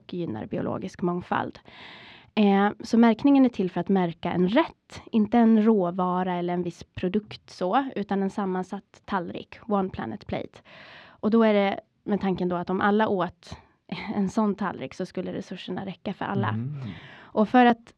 gynnar biologisk mångfald. Så märkningen är till för att märka en rätt, inte en råvara eller en viss produkt så, utan en sammansatt tallrik. One Planet Plate. Och då är det med tanken då att om alla åt en sån tallrik så skulle resurserna räcka för alla. Mm. Och för att